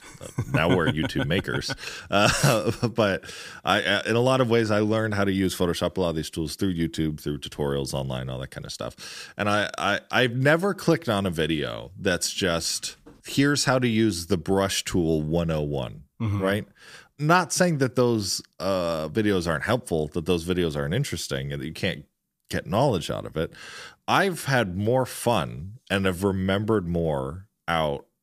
now we're youtube makers uh, but i uh, in a lot of ways i learned how to use photoshop a lot of these tools through youtube through tutorials online all that kind of stuff and i, I i've never clicked on a video that's just here's how to use the brush tool 101 mm-hmm. right not saying that those uh, videos aren't helpful that those videos aren't interesting and that you can't get knowledge out of it i've had more fun and have remembered more out